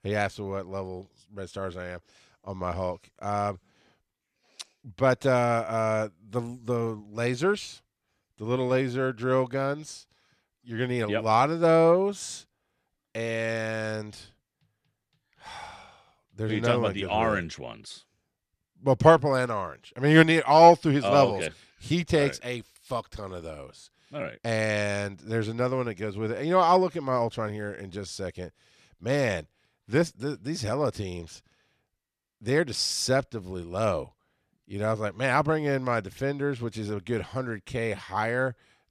He asked what level red stars I am on my Hulk. Uh, but uh, uh, the the lasers, the little laser drill guns, you're gonna need a yep. lot of those. And are I mean, no you talking about the orange one. ones? Well, purple and orange. I mean, you are going to need all through his oh, levels. Okay. He takes right. a. Fuck ton of those. All right. And there's another one that goes with it. You know, I'll look at my Ultron here in just a second. Man, this the, these hella teams, they're deceptively low. You know, I was like, man, I'll bring in my defenders, which is a good 100K higher